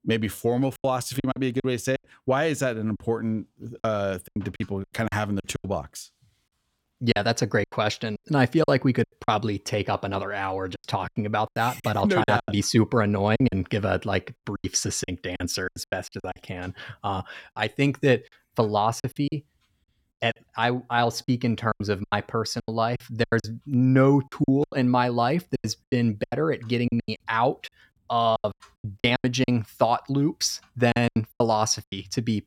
maybe formal philosophy might be a good way to say it why is that an important uh, thing to people kind of have in their toolbox yeah that's a great question and i feel like we could probably take up another hour just talking about that but i'll no try doubt. not to be super annoying and give a like brief succinct answer as best as i can uh, i think that philosophy at, I I'll speak in terms of my personal life. There's no tool in my life that has been better at getting me out of damaging thought loops than philosophy. To be